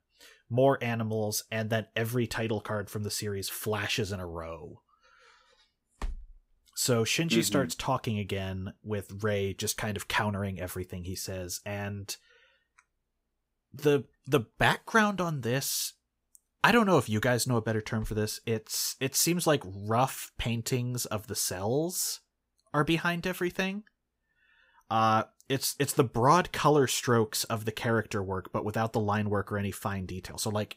more animals and then every title card from the series flashes in a row so shinji mm-hmm. starts talking again with Ray, just kind of countering everything he says and the the background on this I don't know if you guys know a better term for this. It's, it seems like rough paintings of the cells are behind everything. Uh, it's, it's the broad color strokes of the character work, but without the line work or any fine detail. So, like,